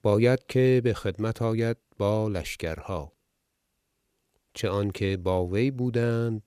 باید که به خدمت آید با لشکرها چه آنکه با وی بودند